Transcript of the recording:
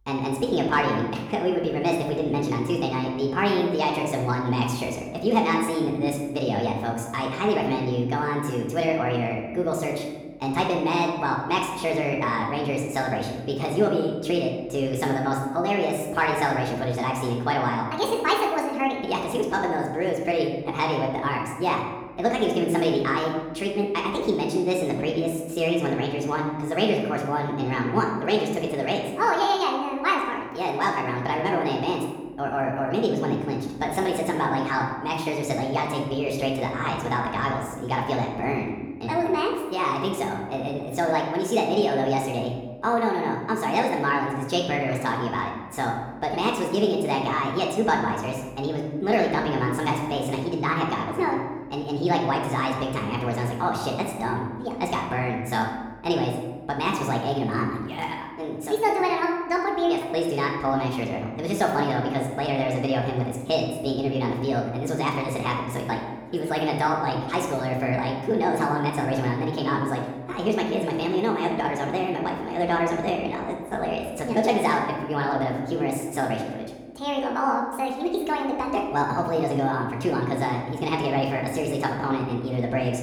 and, and speaking of partying, we would be remiss if we didn't mention on Tuesday night the partying theatrics of one Max Scherzer. If you have not seen this video yet, folks, I highly recommend you go on to Twitter or your Google search. And type in Mad, well, Max Scherzer uh, Rangers celebration because you will be treated to some of the most hilarious party celebration footage that I've seen in quite a while. I guess his bicep wasn't hurting. Yeah, because he was pumping those brews pretty heavy with the arms. Yeah. It looked like he was giving somebody the eye. Treatment. I, I think he mentioned this in the previous series when the Rangers won, because the Rangers, of course, won in round one. The Rangers took it to the race Oh yeah, yeah, yeah, in the wild card. Yeah, in the wild card round. But I remember when they advanced, or or or maybe it was when they clinched. But somebody said something about like how Max Scherzer said like you got to take beer straight to the eyes without the goggles. You got to feel that burn. and, and was it Max. Yeah, I think so. And, and, and so like when you see that video though yesterday. Oh, no, no, no. I'm sorry. That was the Marlins because Jake Berger was yeah. talking about it. So, but Goodness. Max was giving it to that guy. He had two Budweisers and he was literally dumping them on some guy's face. And he did not have goggles no. on. And, and he like wiped his eyes big time afterwards. And I was like, oh, shit, that's dumb. Yeah. That's got to burn. So, anyways. But Max was like egging him on, like yeah. And so, please don't do and, it at home. Don't put beer. Yes, in your home. please do not pull a Max Scherzer at home. It was just so funny though because later there was a video of him with his kids being interviewed on the field, and this was after this had happened. So he like he was, he was still like still an, still an still adult, like high schooler for like who knows how long that celebration went on, and then he came out and was like. Hi, here's my kids and my family. and know, oh, my other daughter's over there, and my wife and my other daughter's over there. And all oh, that's hilarious. So yeah. go check this out if you want a little bit of humorous celebration footage. Terry Laval said he's going on the bender. Well, hopefully he doesn't go on for too long because uh, he's going to have to get ready for a seriously tough opponent and either the Braves